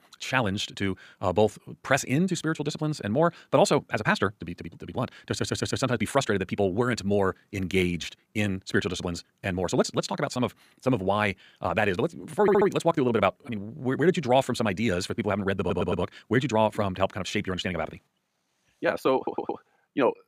challenged to uh, both press into spiritual disciplines and more, but also as a pastor, to be to be to be blunt, to sometimes be frustrated that people weren't more engaged. In spiritual disciplines and more, so let's let's talk about some of some of why uh, that is. But let's before we let's walk through a little bit about. I mean, wh- where did you draw from some ideas for people who haven't read the book? Where did you draw from to help kind of shape your understanding of apathy? Yeah, so you know,